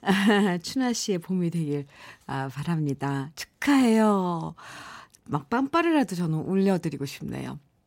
춘하 씨의 봄이 되길 바랍니다. 축하해요. 막빤빠르라도 저는 올려드리고 싶네요.